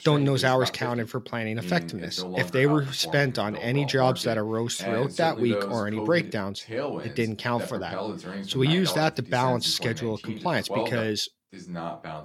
don't those hours counted for planning effectiveness if they were spent on any jobs that arose throughout that week or any breakdowns it didn't count for that so we use that to balance schedule compliance because